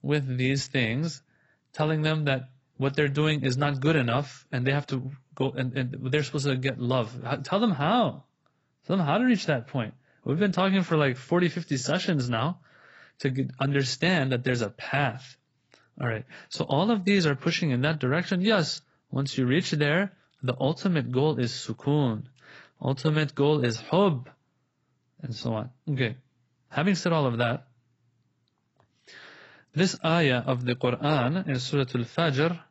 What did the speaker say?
with these things, telling them that what they're doing is not good enough and they have to go and, and they're supposed to get love. How, tell them how. Tell them how to reach that point. We've been talking for like 40, 50 sessions now to get, understand that there's a path. All right. So all of these are pushing in that direction. Yes, once you reach there, the ultimate goal is sukoon ultimate goal is hub and so on okay having said all of that this ayah of the quran in surah al-fajr